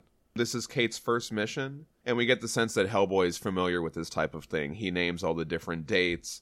This is Kate's first mission, and we get the sense that Hellboy is familiar with this type of thing. He names all the different dates